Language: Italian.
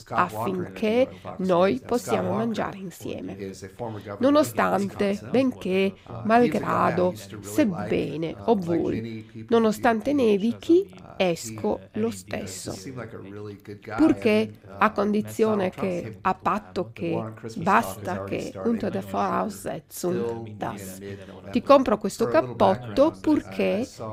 affinché noi possiamo mangiare insieme. Nonostante, benché, malgrado, sebbene, obwohl, nonostante nevichi, Esco lo stesso, purché a condizione che, a patto che, basta che unter der Voraussetzung das. Ti compro questo cappotto purché